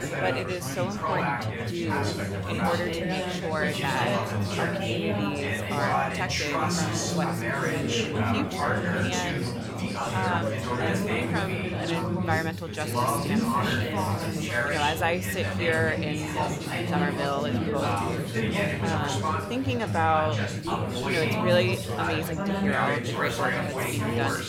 but it is so important to do in order to make sure that our communities are protected from what's coming in the future. And um, you know, thinking from an environmental justice standpoint, you know, as I sit here in Somerville, as we both do, um, thinking about. You know, it's really amazing to hear all of the great work that's being done